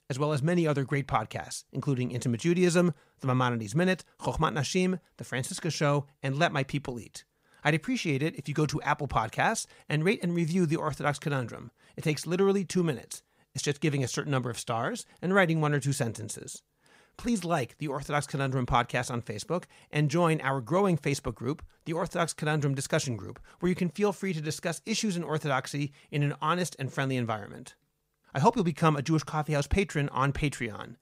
as well as many other great podcasts, including Intimate Judaism, The Maimonides Minute, Chokhmat Nashim, The Francisca Show, and Let My People Eat. I'd appreciate it if you go to Apple Podcasts and rate and review The Orthodox Conundrum. It takes literally two minutes. It's just giving a certain number of stars and writing one or two sentences please like the orthodox conundrum podcast on facebook and join our growing facebook group the orthodox conundrum discussion group where you can feel free to discuss issues in orthodoxy in an honest and friendly environment i hope you'll become a jewish coffeehouse patron on patreon